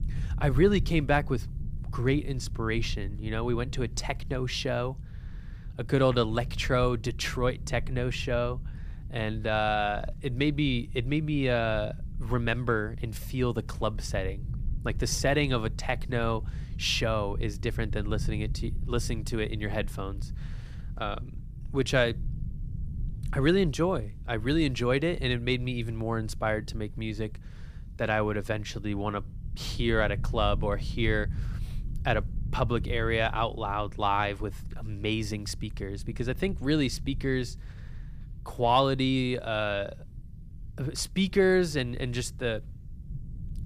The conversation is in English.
I really came back with great inspiration. You know, we went to a techno show, a good old electro Detroit techno show. And uh, it made me, it made me, uh, remember and feel the club setting. Like the setting of a techno show is different than listening it to listening to it in your headphones. Um, which I I really enjoy. I really enjoyed it and it made me even more inspired to make music that I would eventually want to hear at a club or hear at a public area out loud, live with amazing speakers. Because I think really speakers quality, uh Speakers and, and just the